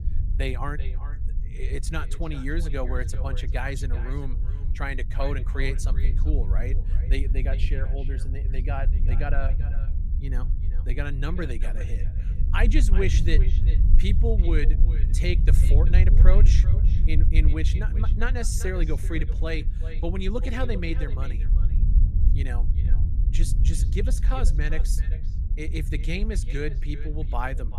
they aren't. It's not twenty years ago where it's a bunch of guys in a room trying to code and create something cool, right? They they got shareholders and they they got they got a, you know, they got a number they got to hit. I just wish that people would take the Fortnite approach. In, in which not not necessarily go free to play but when you look at how they made their money you know just just give us cosmetics if the game is good people will buy them